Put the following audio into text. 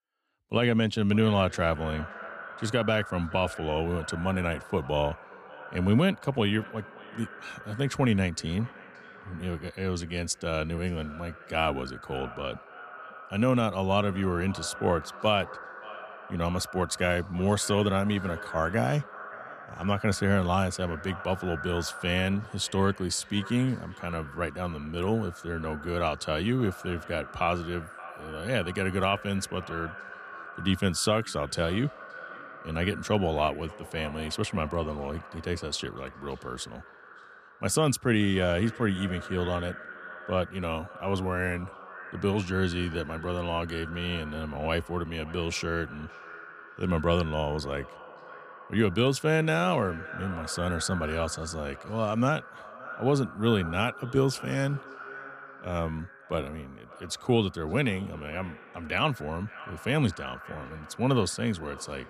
But like I mentioned, I've been doing a lot of traveling. Just got back from Buffalo. We went to Monday Night Football, and we went a couple of years like the, I think 2019. It was against uh, New England. My God, was it cold? But I know not a lot of you are into sports, but you know I'm a sports guy more so than I'm even a car guy. I'm not going to sit here and lie and say I'm a big Buffalo Bills fan. Historically speaking, I'm kind of right down the middle. If they're no good, I'll tell you. If they've got positive, you know, yeah, they got a good offense, but their their defense sucks. I'll tell you. And I get in trouble a lot with the family, especially my brother-in-law. He, he takes that shit like real personal. My son's pretty. Uh, he's pretty even-keeled on it, but you know I was wearing. The Bills jersey that my brother in law gave me, and then my wife ordered me a Bills shirt. And I think my brother in law was like, Are you a Bills fan now? Or maybe my son or somebody else? I was like, Well, I'm not, I wasn't really not a Bills fan. Um, but I mean, it, it's cool that they're winning. I mean, I'm I'm down for them, the family's down for them. And it's one of those things where it's